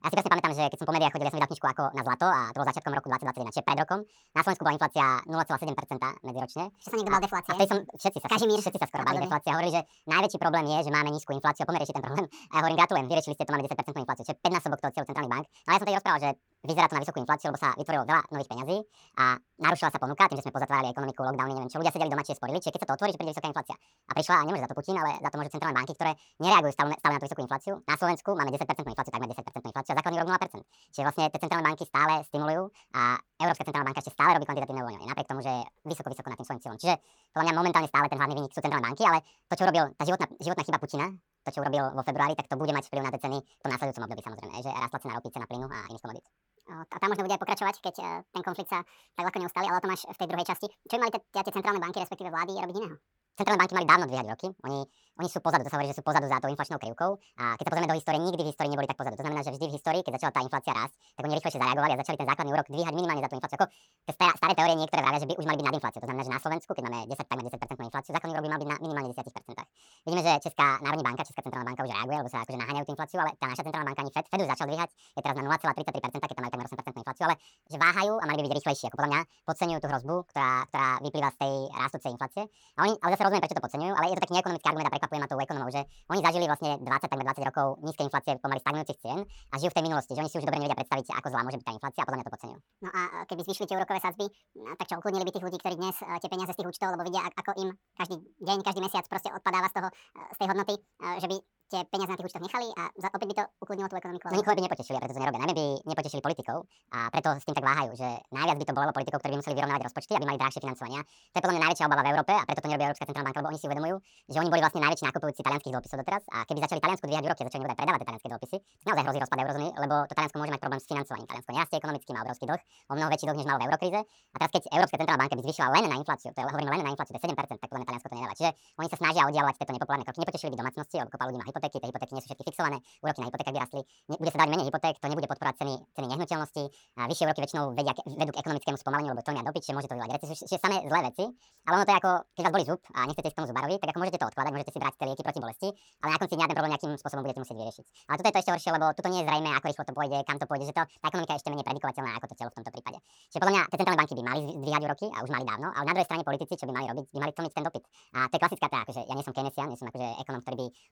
A ja si presne pamätám, že keď som po médiách chodil, ja som vydal knižku ako na zlato a to bolo začiatkom roku 2021, čiže pred rokom. Na Slovensku bola inflácia 0,7% medziročne. Ešte sa niekto bal deflácie. A v tej som, všetci sa, všetci sa skoro bali deflácie a hovorili, že najväčší problém je, že máme nízku infláciu a pomer rieši ten problém. A ja hovorím, gratulujem, vyriešili ste to, máme 10% infláciu, čo je 5 násobok toho cieľu centrálnych bank. No ale ja som tedy rozprával, že vyzerá to na vysokú infláciu, lebo sa vytvorilo veľa nových peňazí a narušila sa ponuka tým, že sme pozatvárali ekonomiku, lockdowny, neviem čo. Ľudia sedeli doma, či je sporili, čiže keď sa to otvorí, že príde vysoká inflácia. A prišla a nemôže za to Putin, ale za to môžu centrálne banky, ktoré nereagujú stále na tú vysokú infláciu. Na Slovensku máme 10% infláciu, takmer 10% infláciu a základný úrok 0%. Čiže vlastne tie centrálne banky stále stimulujú a Európska centrálna banka ešte stále robí kvantitatívne uvoľňovanie, napriek tomu, že je vysoko, vysoko nad tým svojím cílom. Čiže podľa mňa momentálne stále ten hlavný vynik sú centrálne banky, ale to, čo urobil tá životná, životná chyba Putina, to, čo urobil vo februári, tak to bude mať vplyv na ceny, v tom následujúcom období samozrejme, že rastla cena ropy, cena plynu a iných komodít. A tá možno bude aj pokračovať, keď ten konflikt sa tak ľahko neustali, ale o tom až v tej druhej časti. Čo by mali tie centrálne banky, respektíve vlády, robiť iného? Centrálne banky mali dávno dvíhať úroky, oni oni sú pozadu, to sa hovorí, že sú pozadu za tou inflačnou krivkou. A keď sa pozrieme do histórie, nikdy v histórii neboli tak pozadu. To znamená, že vždy v histórii, keď začala tá inflácia rásť, tak oni rýchlejšie zareagovali a začali ten základný úrok dvíhať minimálne za tú infláciu. Ako tie staré teórie niektoré vravia, že by už mali byť nad infláciou. To znamená, že na Slovensku, keď máme 10, takmer 10% infláciu, základný úrok by mal byť na minimálne 10%. Vidíme, že Česká národní banka, Česká centrálna banka už reaguje, lebo sa akože nahaňajú tú infláciu, ale tá naša centrálna banka ani FED, FED už začal dvíhať, je teraz na 0,33%, keď tam majú takmer 8% infláciu, ale že váhajú a mali by byť rýchlejší, ako podľa mňa, podceňujú tú hrozbu, ktorá, ktorá, vyplýva z tej rástucej inflácie. A oni, ale zase rozumiem, prečo to podceňujú, ale je to taký neekonomický argument a prekvapuje ma to u ekonomov, že oni zažili vlastne 20, takmer 20 rokov nízkej inflácie, pomaly stagnujúcich cien a žijú v tej minulosti, že oni si už dobre nevedia predstaviť, ako zlá môže byť tá inflácia a podľa mňa to podceňujú. No a keby zvyšili tie úrokové sadzby, tak čo, ukludnili by tých ľudí, ktorí dnes tie peniaze z tých účtov, lebo vidia, ako im každý deň, každý mesiac proste odpadáva z toho, z tej hodnoty, že by Tie peniaze na tých účtoch nechali a za, opäť by to ukludnilo tú ekonomiku? Ale... No nikoho by nepotešili a preto to nerobia. Najmä by nepotešili politikov a preto s tým tak váhajú, že najviac by to bolelo politikov, ktorí by museli vyrovnávať rozpočty, aby mali drahšie financovania. To je podľa mňa najväčšia obava v Európe a preto to nerobí Európska centrálna banka, lebo oni si uvedomujú, že oni boli vlastne najväčší nákupujúci talianských dlhopisov doteraz a keby začali Taliansku dvíhať úroky a začali nebodaj predávať tie talianské dlhopisy, naozaj hrozí rozpad eurozóny, lebo to Taliansko môže mať problém s financovaním. Taliansko nerastie ekonomicky, má obrovský dlh, o mnoho väčší dlh, než malo v eurokríze. A teraz, keď Európska centrálna banka by zvyšila len na infláciu, to je, hovorím len na infláciu, to je 7%, tak podľa mňa Taliansko to nedáva. Čiže oni sa snažia oddialovať tieto nepopulárne kroky. Nepotešili by domácnosti, lebo kopa ľudí má hypotéky, tie hypotéky nie sú všetky fixované, úroky na hypotékach by rastli. Ne, bude sa dávať menej hypoték, to nebude podporovať ceny, ceny nehnuteľností, vyššie úroky väčšinou vedia, vedú k ekonomickému spomaleniu, lebo tlmia dopyt, že môže to vyvolať recesiu. Čiže samé zlé veci. Ale ono to je ako, keď vás boli zub a nechcete ísť k tomu zubarovi, tak ako môžete to odkladať, môžete si brať tie lieky proti bolesti, ale na konci dňa ten problém nejakým spôsobom budete musieť vyriešiť. Ale tuto je to ešte horšie, lebo tuto nie je zrejme, ako rýchlo to pôjde, kam to pôjde, že to, tá ekonomika je ešte menej predikovateľná ako to telo v tomto prípade. Čiže podľa mňa tie centrálne banky by mali zdvíhať úroky a už mali dávno, ale na druhej strane politici, čo by mali robiť, by mali tlmiť ten dopyt. A to je klasická tá, teda, akože ja nie som Keynesian, nie som akože ekonom, ktorý by